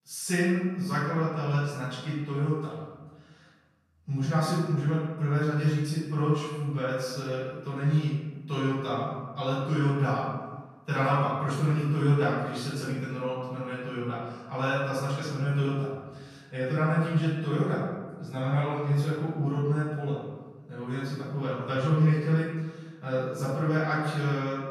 syn zakladatele značky Toyota. Možná si můžeme v prvé řadě říci, proč vůbec to není Toyota, ale Toyoda, Teda naopak, proč to není Toyota, když se celý ten rod jmenuje Toyota, ale ta značka se jmenuje Toyota. Je to dané tím, že Toyoda znamenalo něco jako úrodné pole nebo něco takového. Takže oni nechtěli zaprvé, ať